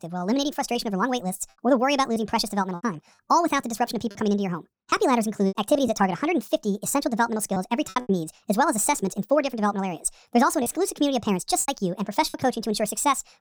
while eliminating frustration over long wait lists or the worry about losing precious developmental time, all without the disruption of people coming into your home. Happy Ladders includes activities that target 150 essential developmental skills every toddler needs, as well as assessments in four different developmental areas. There's also an exclusive community of parents just like you and professional coaching to ensure success